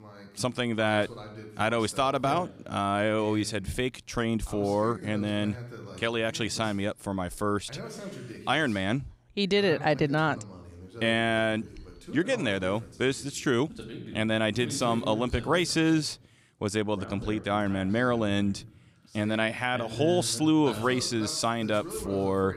something that i'd always thought about uh, i always had fake trained for and then kelly actually signed me up for my first Ironman. He did it. I did not. And you're getting there, though. This is true. And then I did some Olympic races, was able to complete the Ironman Maryland. And then I had a whole slew of races signed up for